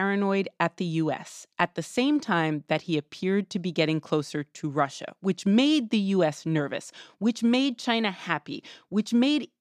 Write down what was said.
at the US at the same time that he appeared to be getting closer to Russia, which made the US nervous, which made China happy, which made